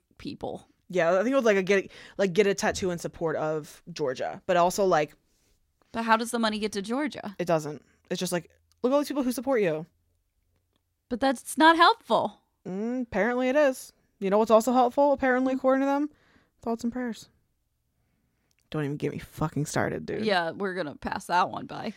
people yeah I think it was like a get like get a tattoo in support of Georgia but also like but how does the money get to Georgia it doesn't it's just like look at all these people who support you but that's not helpful mm, apparently it is you know what's also helpful apparently according to them thoughts and prayers don't even get me fucking started dude yeah we're gonna pass that one by